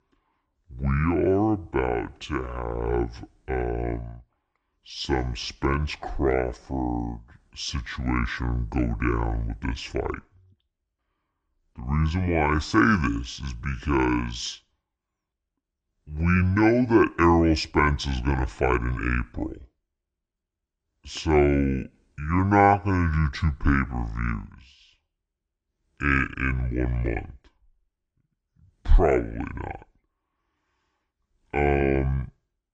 we are about to have um some Spence Crawford situation go down with this fight. The reason why I say this is because we know that Errol Spence is going to fight in April. So you're not going to do two pay per views in, in one month. Probably not. Um,